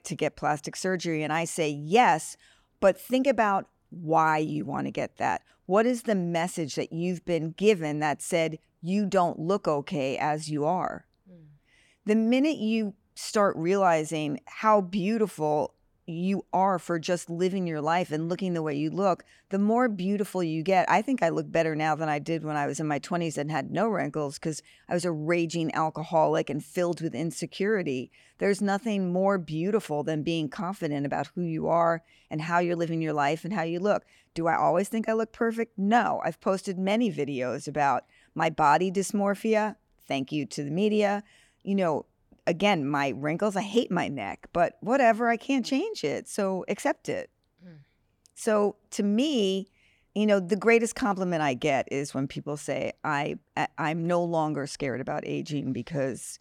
to get plastic surgery. And I say, yes, but think about why you want to get that what is the message that you've been given that said you don't look okay as you are mm. the minute you start realizing how beautiful you are for just living your life and looking the way you look, the more beautiful you get. I think I look better now than I did when I was in my 20s and had no wrinkles because I was a raging alcoholic and filled with insecurity. There's nothing more beautiful than being confident about who you are and how you're living your life and how you look. Do I always think I look perfect? No. I've posted many videos about my body dysmorphia. Thank you to the media. You know, again my wrinkles i hate my neck but whatever i can't change it so accept it mm. so to me you know the greatest compliment i get is when people say i i'm no longer scared about aging because